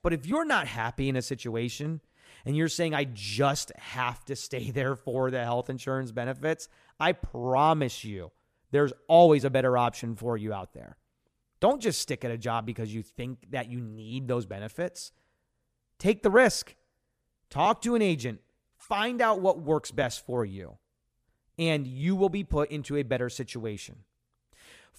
But if you're not happy in a situation and you're saying, I just have to stay there for the health insurance benefits, I promise you, there's always a better option for you out there. Don't just stick at a job because you think that you need those benefits. Take the risk, talk to an agent, find out what works best for you, and you will be put into a better situation.